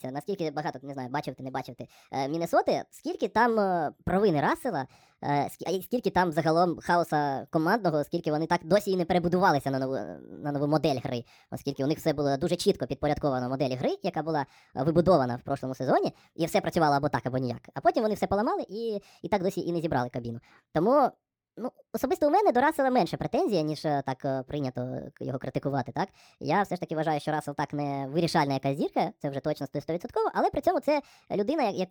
наскільки багато не знаю, бачив ти, ти, не бачив Мінесоти, скільки там провини Расела, скільки там загалом хаоса командного, скільки вони так досі і не перебудувалися на нову, на нову модель гри? Оскільки у них все було дуже чітко підпорядковано моделі гри, яка була вибудована в прошлому сезоні, і все працювало або так, або ніяк. А потім вони все поламали і, і так досі і не зібрали кабіну. Тому. Ну... Особисто у мене до дорасила менше претензія, ніж так прийнято його критикувати. Так? Я все ж таки вважаю, що Расел так не вирішальна, яка зірка, це вже точно 100%, Але при цьому це людина,